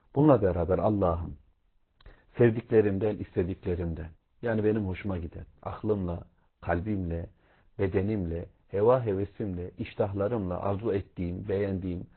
Bununla beraber Allah'ım. Sevdiklerimden, istediklerimden. Yani benim hoşuma giden, aklımla, kalbimle, bedenimle, heva hevesimle, iştahlarımla arzu ettiğim, beğendiğim,